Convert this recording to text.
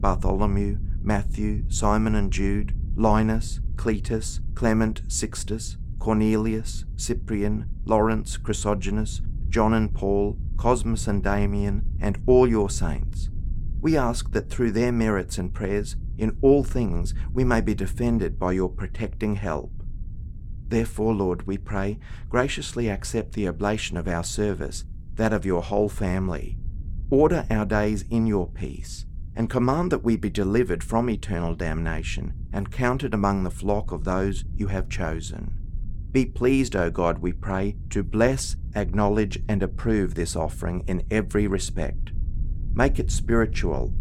Bartholomew, Matthew, Simon and Jude, Linus, Cletus, Clement, Sixtus, Cornelius, Cyprian, Lawrence, Chrysogonus, John and Paul, cosmas and damian and all your saints we ask that through their merits and prayers in all things we may be defended by your protecting help therefore lord we pray graciously accept the oblation of our service that of your whole family order our days in your peace and command that we be delivered from eternal damnation and counted among the flock of those you have chosen be pleased o god we pray to bless Acknowledge and approve this offering in every respect. Make it spiritual